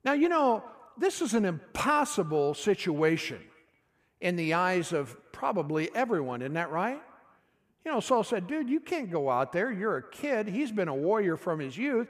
now, you know, this is an impossible situation in the eyes of probably everyone. isn't that right? you know, saul said, dude, you can't go out there. you're a kid. he's been a warrior from his youth.